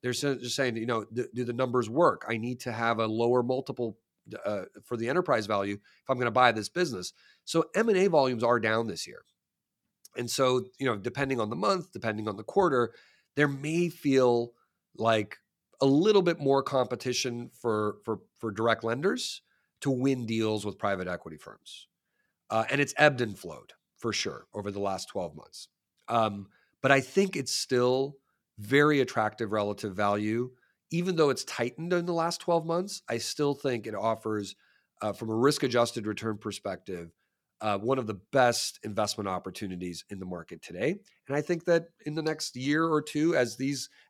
They're just saying, you know, do, do the numbers work? I need to have a lower multiple. Uh, for the enterprise value if i'm going to buy this business so m&a volumes are down this year and so you know depending on the month depending on the quarter there may feel like a little bit more competition for, for, for direct lenders to win deals with private equity firms uh, and it's ebbed and flowed for sure over the last 12 months um, but i think it's still very attractive relative value even though it's tightened in the last 12 months, I still think it offers, uh, from a risk-adjusted return perspective, uh, one of the best investment opportunities in the market today. And I think that in the next year or two, as these